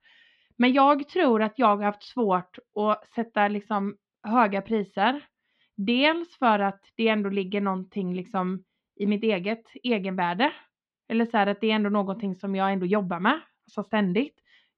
Men jag tror att jag har haft svårt att sätta liksom, höga priser. Dels för att det ändå ligger någonting liksom, i mitt eget egenvärde. Eller så här, att det är ändå någonting som jag ändå jobbar med, så ständigt.